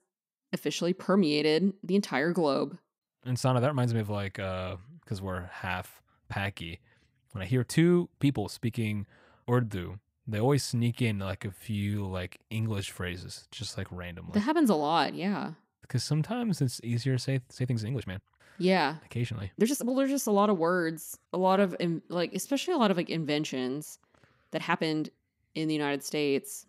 officially permeated the entire globe. And Sana, that reminds me of like uh because we're half packy. When I hear two people speaking Urdu. They always sneak in like a few like English phrases, just like randomly. That happens a lot, yeah. Because sometimes it's easier to say say things in English, man. Yeah, occasionally. There's just well, there's just a lot of words, a lot of in, like, especially a lot of like inventions that happened in the United States.